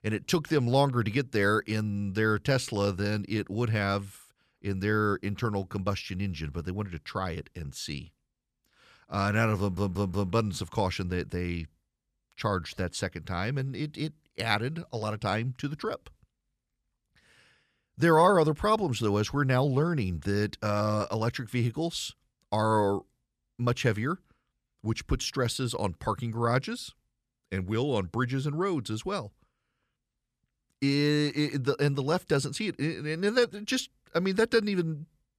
and it took them longer to get there in their Tesla than it would have in their internal combustion engine. But they wanted to try it and see. Uh, and out of abundance of caution, they, they charged that second time, and it, it added a lot of time to the trip. There are other problems, though, as we're now learning that uh, electric vehicles are much heavier. Which puts stresses on parking garages and will on bridges and roads as well. It, it, the, and the left doesn't see it. And that just, I mean, that doesn't even